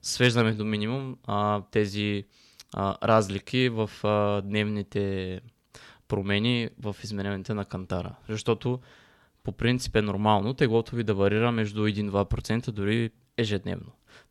свеждаме до минимум а, тези а, разлики в а, дневните промени в измерените на кантара. Защото по принцип е нормално теглото ви да варира между 1-2% дори ежедневно.